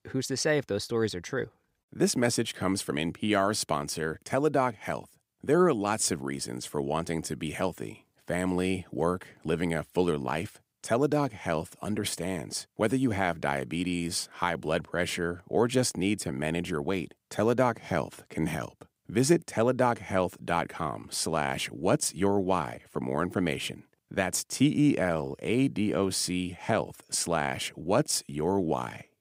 who's to say if those stories are true? This message comes from NPR's sponsor, Teladoc Health. There are lots of reasons for wanting to be healthy: family, work, living a fuller life. Teladoc Health understands. Whether you have diabetes, high blood pressure, or just need to manage your weight, Teladoc Health can help. Visit TeladocHealth.com slash What's Your Why for more information. That's T-E-L-A-D-O-C Health slash What's Your Why.